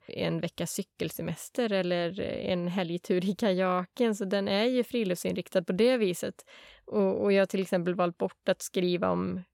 en vecka cykelsemester eller en helgtur i kajaken. Så Den är ju friluftsinriktad på det viset. Och, och Jag har valt bort att skriva om